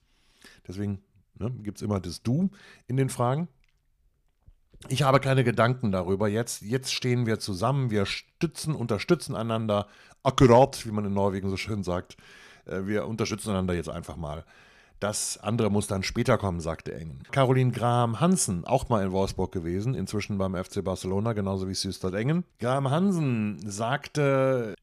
Deswegen ne, gibt es immer das Du in den Fragen. Ich habe keine Gedanken darüber jetzt. Jetzt stehen wir zusammen. Wir stützen, unterstützen einander. Akkurat, wie man in Norwegen so schön sagt. Wir unterstützen einander jetzt einfach mal. Das andere muss dann später kommen, sagte Engen. Caroline Graham Hansen, auch mal in Wolfsburg gewesen, inzwischen beim FC Barcelona, genauso wie Süßtad Engen. Graham Hansen sagte: